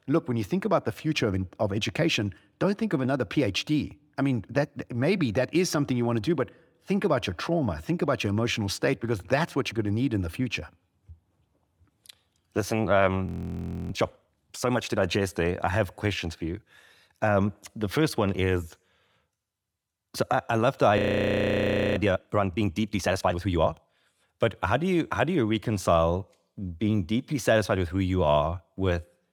look, when you think about the future of, of education, don't think of another PhD. I mean, that, maybe that is something you want to do, but think about your trauma, think about your emotional state, because that's what you're going to need in the future. Listen, um, sure. So much to digest there. I have questions for you. Um, the first one is so I, I love the idea around being deeply satisfied with who you are. But how do, you, how do you reconcile being deeply satisfied with who you are with